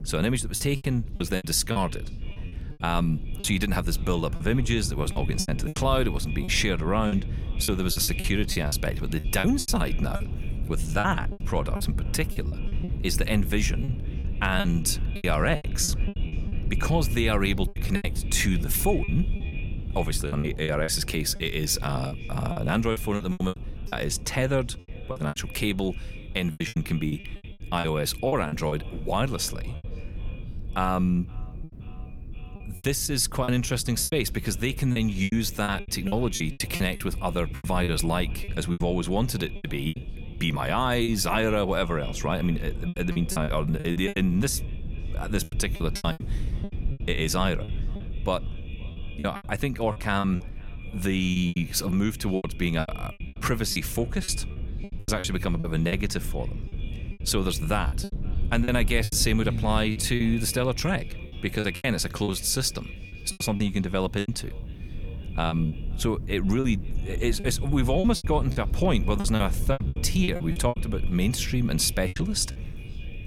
So an image that was taken was then discarded. Um, so you didn't have this build-up of images. It wasn't all getting sent to the cloud. It wasn't being shared around. So there was a security aspect. But the downside now with that product in particular is that Envision and ARX, because they are able to connect to the phone, obviously on a- ARX's case, it is uh, uh, an Android phone at the moment that is tethered with an actual cable. Envision can be iOS or Android wirelessly. Um, this is quite an interesting space because they can then use that technology to connect with other providers, like as we've always wanted it to be, Be My Eyes, Ira, whatever else. Right? I mean, in the meantime, in this at this particular time, it is Ira. But you know, I think OrCam the sort of move towards being a privacy focused has actually become a bit of a negative for them. So there's that. And then I guess the same would apply mm-hmm. to the Stellar Trek because, again, it's a closed system. It's not something you can develop into. Um, so it really is... We've almost gotten to a point where there's now a third tier. We've talked about mainstream and specialist,